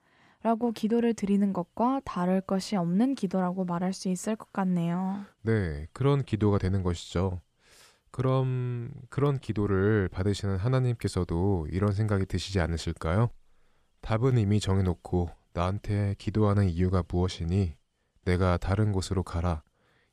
라고 기도를 드리는 것과 다를 것이 없는 기도라고 말할 수 있을 것 같네요. 네, 그런 기도가 되는 것이죠. 그럼, 그런 기도를 받으시는 하나님께서도 이런 생각이 드시지 않으실까요? 답은 이미 정해놓고, 나한테 기도하는 이유가 무엇이니, 내가 다른 곳으로 가라.